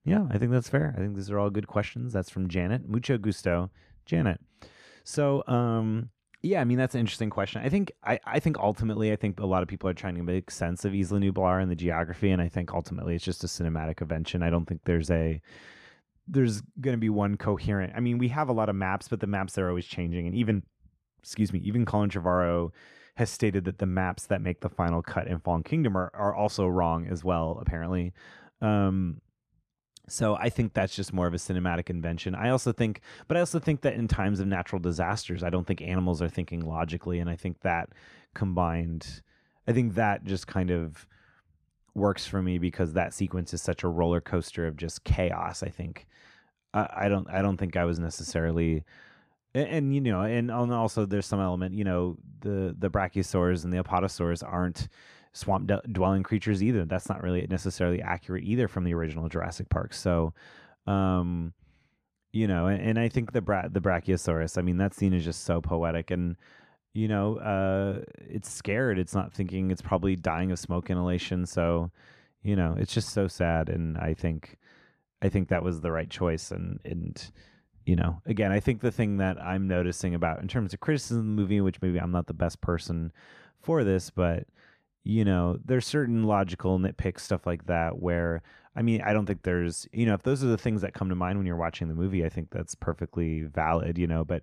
Yeah, I think that's fair. I think these are all good questions. That's from Janet. Mucho gusto, Janet. So, um, yeah, I mean, that's an interesting question. I think I I think ultimately, I think a lot of people are trying to make sense of Isla Nublar and the geography, and I think ultimately, it's just a cinematic invention. I don't think there's a there's going to be one coherent. I mean, we have a lot of maps, but the maps are always changing, and even excuse me even colin Trevorrow has stated that the maps that make the final cut in fallen kingdom are, are also wrong as well apparently um, so i think that's just more of a cinematic invention i also think but i also think that in times of natural disasters i don't think animals are thinking logically and i think that combined i think that just kind of works for me because that sequence is such a roller coaster of just chaos i think i, I don't i don't think i was necessarily and, and you know and also there's some element you know the the brachiosaurus and the apatosaurus aren't swamp d- dwelling creatures either that's not really necessarily accurate either from the original Jurassic Park so um, you know and, and i think the bra- the brachiosaurus i mean that scene is just so poetic and you know uh, it's scared it's not thinking it's probably dying of smoke inhalation so you know it's just so sad and i think i think that was the right choice and and you know, again, I think the thing that I'm noticing about in terms of criticism of the movie, which maybe I'm not the best person for this, but you know, there's certain logical nitpick stuff like that. Where, I mean, I don't think there's, you know, if those are the things that come to mind when you're watching the movie, I think that's perfectly valid, you know.